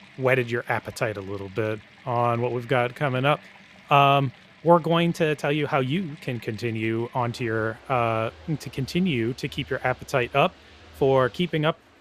whetted your appetite a little bit on what we've got coming up um, we're going to tell you how you can continue on to your uh, to continue to keep your appetite up for keeping up